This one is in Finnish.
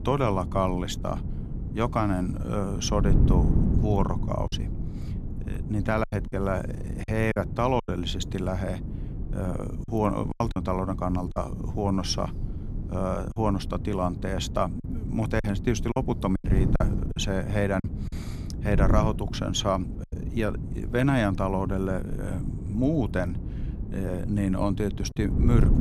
todella kallista jokainen sodittu vuorokausi, niin tällä hetkellä he eivät taloudellisesti lähde huono, valtiontalouden kannalta huonossa, huonosta tilanteesta, mutta eihän se tietysti loputtomiin riitä se heidän, heidän rahoituksensa ja Venäjän taloudelle muuten niin on tietysti